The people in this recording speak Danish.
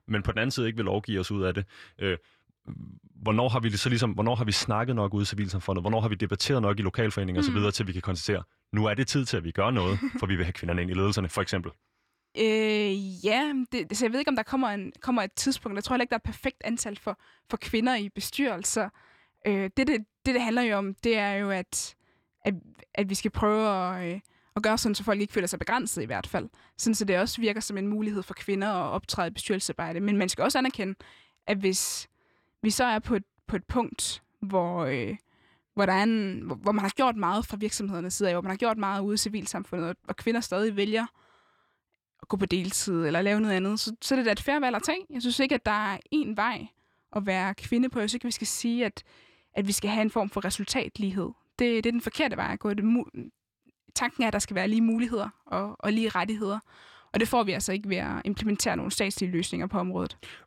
men på den anden side ikke vil lovgive os ud af det. Øh, hvornår, har vi så ligesom, hvornår har vi snakket nok ud i civilsamfundet? Hvornår har vi debatteret nok i lokalforeninger mm. og så osv., til vi kan konstatere, nu er det tid til, at vi gør noget, for vi vil have kvinderne ind i ledelserne, for eksempel? Øh, ja. Det, så jeg ved ikke, om der kommer, en, kommer et tidspunkt. Jeg tror heller ikke, der er et perfekt antal for, for kvinder i bestyrelser. Øh, det, det, det handler jo om, det er jo, at, at, at vi skal prøve at, at gøre sådan, så folk ikke føler sig begrænset i hvert fald. Så det også virker som en mulighed for kvinder at optræde i Men man skal også anerkende, at hvis vi så er på et, på et punkt, hvor, øh, hvor, der en, hvor hvor man har gjort meget fra virksomhederne side af, hvor man har gjort meget ude i civilsamfundet, hvor kvinder stadig vælger at gå på deltid eller lave noget andet, så, så det er det da et færre valg ting. Jeg synes ikke, at der er en vej at være kvinde på. Jeg synes ikke, at vi skal sige, at, at vi skal have en form for resultatlighed. Det, det er den forkerte vej at gå. Det, tanken er, at der skal være lige muligheder og, og lige rettigheder. Og det får vi altså ikke ved at implementere nogle statslige løsninger på området.